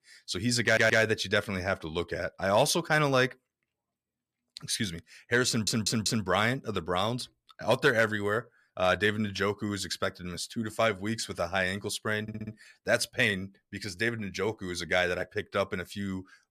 So he's a guy that you definitely have to look at. I also kind of like, excuse me, Harrison Bryant of the Browns out there everywhere. Uh, david njoku is expected to miss two to five weeks with a high ankle sprain that's pain because david njoku is a guy that i picked up in a few